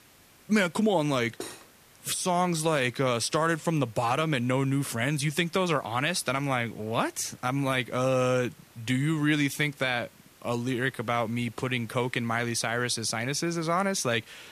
man come on like songs like uh, started from the bottom and no new friends you think those are honest and i'm like what i'm like uh do you really think that a lyric about me putting coke in miley cyrus's sinuses is honest like